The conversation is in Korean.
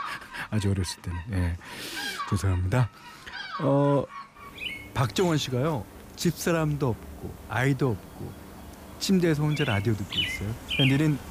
아주 어렸을 때는 예 네. 죄송합니다. 어 박정원 씨가요 집 사람도 없고 아이도 없고 침대에서 혼자 라디오 듣고 있어요. 현대는